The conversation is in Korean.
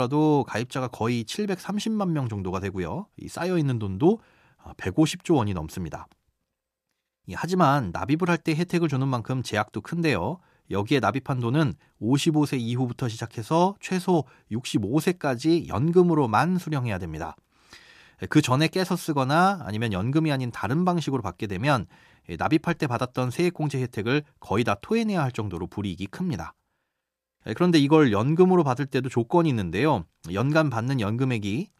가입자가 거의 730만 명 정도가 되고요. 쌓여 있는 돈도 150조 원이 넘습니다. 하지만 납입을 할때 혜택을 주는 만큼 제약도 큰데요. 여기에 납입한 돈은 55세 이후부터 시작해서 최소 65세까지 연금으로만 수령해야 됩니다. 그 전에 깨서 쓰거나 아니면 연금이 아닌 다른 방식으로 받게 되면 납입할 때 받았던 세액공제 혜택을 거의 다 토해내야 할 정도로 불이익이 큽니다. 그런데 이걸 연금으로 받을 때도 조건이 있는데요. 연간 받는 연금액이